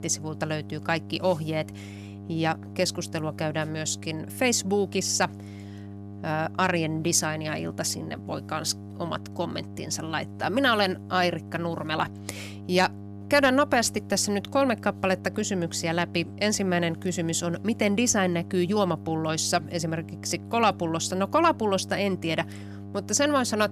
löytyy kaikki ohjeet ja keskustelua käydään myöskin Facebookissa. Arjen designia ilta sinne voi kans omat kommenttiinsa laittaa. Minä olen Airikka Nurmela ja käydään nopeasti tässä nyt kolme kappaletta kysymyksiä läpi. Ensimmäinen kysymys on, miten design näkyy juomapulloissa, esimerkiksi kolapullosta. No kolapullosta en tiedä, mutta sen voi sanoa,